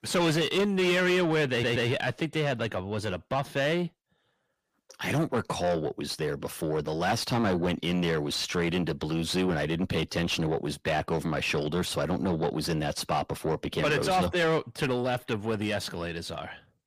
So, was it in the area where they? I think they had like a. Was it a buffet? I don't recall what was there before. The last time I went in there was straight into Blue Zoo, and I didn't pay attention to what was back over my shoulder, so I don't know what was in that spot before it became. But it's Rosa. off there to the left of where the escalators are.